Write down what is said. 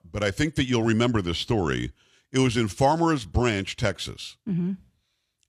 but I think that you'll remember this story. It was in Farmer's Branch, Texas. Mm-hmm.